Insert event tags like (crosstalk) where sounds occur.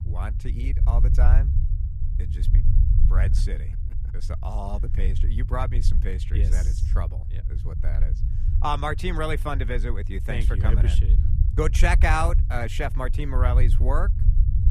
want to eat all the time, it'd just be bread city. (laughs) just the, all the pastry. You brought me some pastries. Yes. That is trouble. Yep. Is what that is. Martin, um, really fun to visit with you. Thanks Thank for you. coming. I appreciate in. It. Go check out uh, Chef Martin Morelli's work.